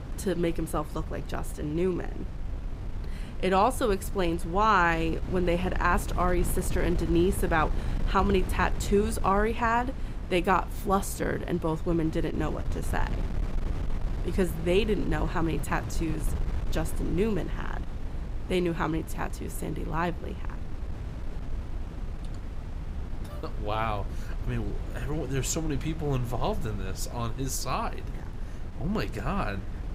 to make himself look like Justin Newman it also explains why when they had asked Ari's sister and Denise about how many tattoos Ari had they got flustered and both women didn't know what to say because they didn't know how many tattoos Justin Newman had they knew how many tattoos Sandy Lively had Wow. I mean, everyone, there's so many people involved in this on his side. Yeah. Oh my God.